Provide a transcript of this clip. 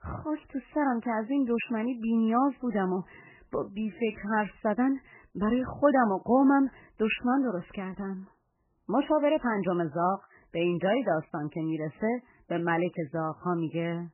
خاک تو سرم که از این دشمنی بی نیاز بودم و با بی فکر حرف زدن برای خودم و قومم دشمن درست کردم مشاور پنجم زاغ به این جای داستان که میرسه به ملک زاغ ها میگه